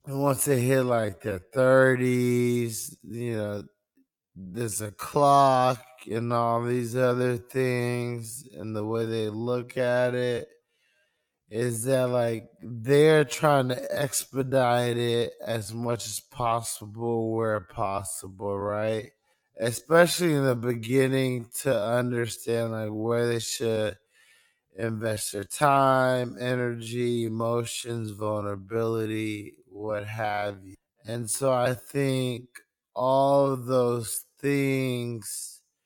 once they hit like their 30s you know there's a clock and all these other things and the way they look at it is that like they're trying to expedite it as much as possible where possible right especially in the beginning to understand like where they should invest their time energy emotions vulnerability what have you. and so i think all of those things